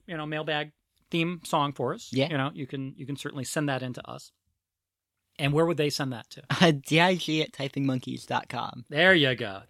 you know mailbag theme song for us yeah you know you can you can certainly send that in to us and where would they send that to? Uh, dig at typingmonkeys.com. There you go.